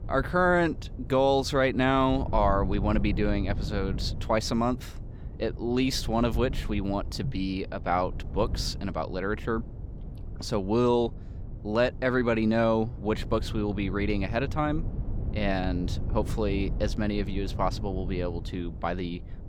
our current goals right now are we want to be doing episodes twice a month, at least one of which we want to be about books and about literature. So, we'll let everybody know which books we will be reading ahead of time. And hopefully, as many of you as possible will be able to buy the